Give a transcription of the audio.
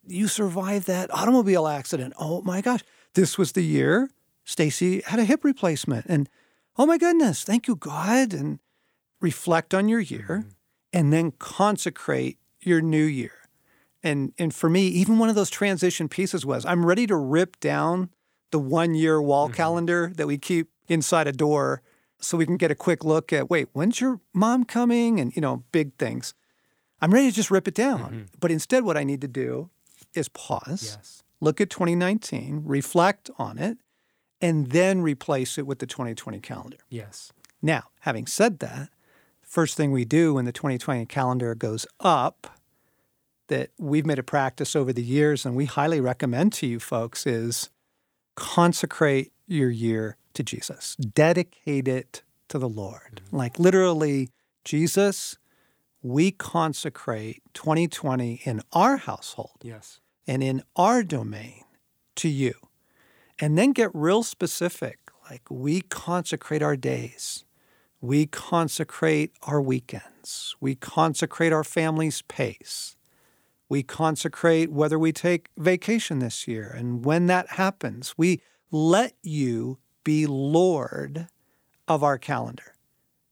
you survived that automobile accident. Oh my gosh. This was the year Stacy had a hip replacement. And oh my goodness, thank you, God. And reflect on your year mm-hmm. and then consecrate your new year. And, and for me, even one of those transition pieces was I'm ready to rip down the one-year wall mm-hmm. calendar that we keep inside a door. So, we can get a quick look at, wait, when's your mom coming? And, you know, big things. I'm ready to just rip it down. Mm-hmm. But instead, what I need to do is pause, yes. look at 2019, reflect on it, and then replace it with the 2020 calendar. Yes. Now, having said that, the first thing we do when the 2020 calendar goes up that we've made a practice over the years and we highly recommend to you folks is consecrate your year. To Jesus, dedicate it to the Lord. Mm-hmm. Like literally, Jesus, we consecrate 2020 in our household yes. and in our domain to you. And then get real specific. Like we consecrate our days. We consecrate our weekends. We consecrate our family's pace. We consecrate whether we take vacation this year and when that happens, we let you. Be Lord of our calendar,